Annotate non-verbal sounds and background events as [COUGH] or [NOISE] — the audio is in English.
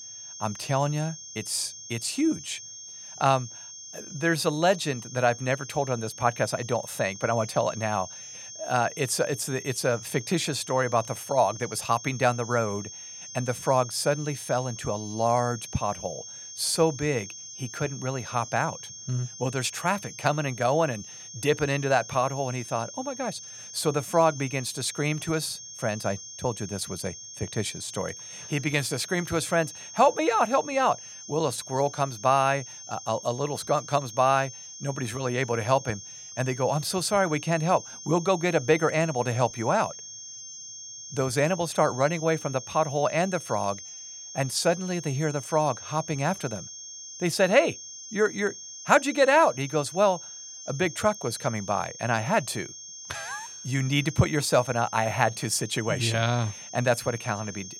I'm telling you, it's, it's huge. Um, there's a legend that I've never told on this podcast, I don't think, but I want to tell it now. Uh, it's, it's, it's a fictitious story about the frog that was hopping down the road. And the frog suddenly fell into a large pothole, so big he couldn't really hop out. Mm-hmm. Well, there's traffic coming and going and dipping into that pothole, and he thought, oh my gosh. So the frog begins to scream to his friends. I told you this was a fictitious story. He begins to scream to his friends, help me out, help me out. Well, a squirrel comes by, a, a little skunk comes by. Nobody's really able to help him. And they go, I'm so sorry, we can't help. We'll go get a bigger animal to help you out. Those animals start running away from the pothole and the frog, and suddenly they hear the frog hopping after them. They said, Hey, you're you're how'd you get out? And he goes, Well, a big truck was coming by and I had to. [LAUGHS] you need to put yourself in a I had to situation. Yeah. And that's what accountability